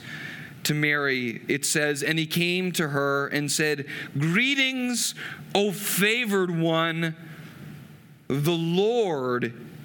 to Mary, it says, and he came to her and said, Greetings, O favored One, the Lord